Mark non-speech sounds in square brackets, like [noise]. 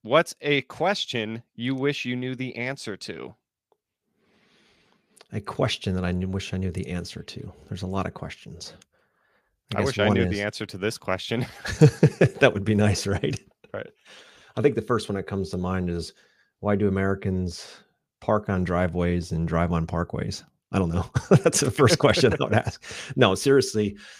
What's a question you wish you knew the answer to? A question that I knew, wish I knew the answer to. There's a lot of questions. I, I wish I knew is... the answer to this question. [laughs] that would be nice, right? All right. I think the first one that comes to mind is why do Americans park on driveways and drive on parkways? I don't know. [laughs] That's the first question [laughs] I would ask. No, seriously.